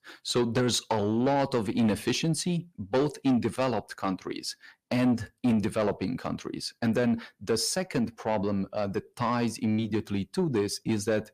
So there's a lot of inefficiency, both in developed countries and in developing countries. And then the second problem uh, that ties immediately to this is that